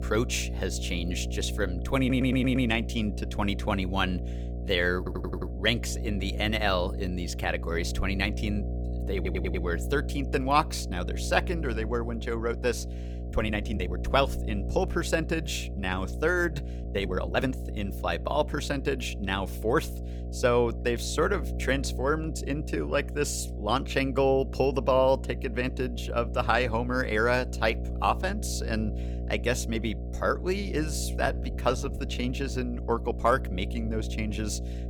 has changed just from 2019 to 2021 their ranks in the nl in these categories 2019 they were 13th in walks now they're second or they were when joe wrote this 2019 they were 12th in pull percentage now third they were 11th in fly ball percentage now fourth so they've sort of transformed into like this launch angle, pull the ball, take advantage of the high homer era type offense and i guess maybe partly is that because of the changes in Oracle Park making those changes